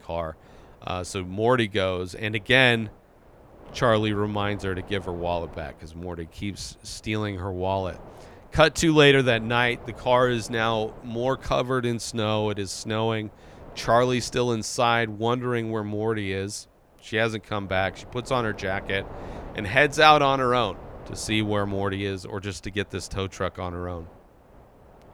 car. Uh, so Morty goes, and again, Charlie reminds her to give her wallet back because Morty keeps stealing her wallet. Cut to later that night. The car is now more covered in snow. It is snowing. Charlie's still inside, wondering where Morty is. She hasn't come back. She puts on her jacket and heads out on her own to see where Morty is or just to get this tow truck on her own.